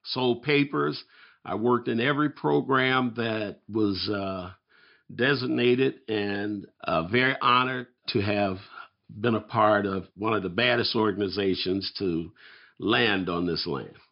sold papers. I worked in every program that was uh, designated and uh, very honored to have been a part of one of the baddest organizations to land on this land.